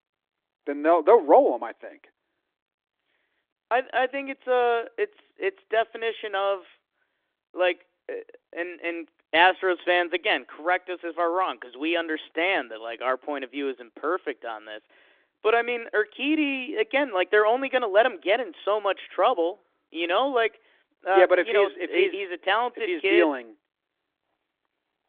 then they'll they'll roll him. I think. I think it's a it's, it's definition of like and, and Astros fans again correct us if I'm wrong because we understand that like our point of view isn't perfect on this but I mean Urquidy again like they're only gonna let him get in so much trouble you know like uh, yeah but if he's know, if he's he, he's a talented if he's kid. dealing